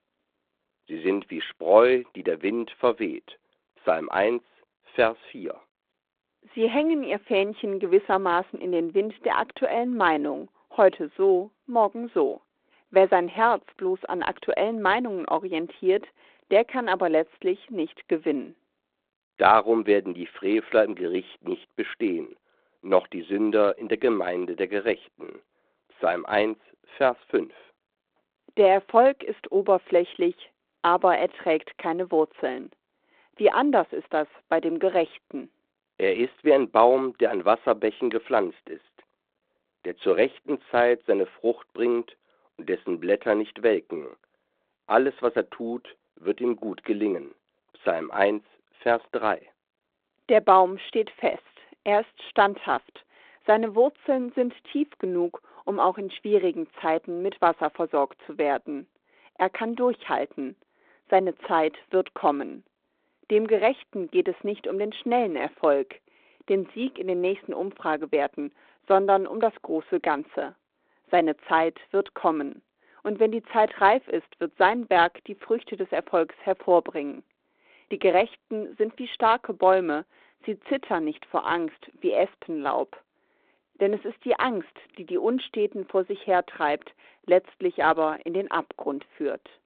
Sie sind wie Spreu, die der Wind verweht. Psalm 1, Vers 4 Sie hängen ihr Fähnchen gewissermaßen in den Wind der aktuellen Meinung. Heute so, morgen so. Wer sein Herz bloß an aktuellen Meinungen orientiert, der kann aber letztlich nicht gewinnen. Darum werden die Frevler im Gericht nicht bestehen, noch die Sünder in der Gemeinde der Gerechten. Psalm 1, Vers 5. Der Erfolg ist oberflächlich, aber er trägt keine Wurzeln. Wie anders ist das bei dem Gerechten? Er ist wie ein Baum, der an Wasserbächen gepflanzt ist, der zur rechten Zeit seine Frucht bringt. Dessen Blätter nicht welken. Alles, was er tut, wird ihm gut gelingen. Psalm 1, Vers 3. Der Baum steht fest. Er ist standhaft. Seine Wurzeln sind tief genug, um auch in schwierigen Zeiten mit Wasser versorgt zu werden. Er kann durchhalten. Seine Zeit wird kommen. Dem Gerechten geht es nicht um den schnellen Erfolg, den Sieg in den nächsten Umfragewerten, sondern um das große Ganze. Seine Zeit wird kommen, und wenn die Zeit reif ist, wird sein Werk die Früchte des Erfolgs hervorbringen. Die Gerechten sind wie starke Bäume, sie zittern nicht vor Angst wie Espenlaub, denn es ist die Angst, die die Unsteten vor sich hertreibt, letztlich aber in den Abgrund führt.